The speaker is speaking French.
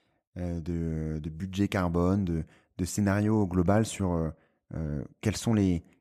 de de budget carbone de de scénarios globaux sur euh, euh, quels sont les,